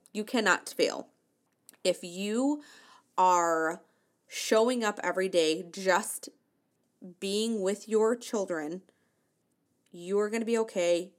you cannot fail if you are showing up every day, just being with your children. You are going to be okay.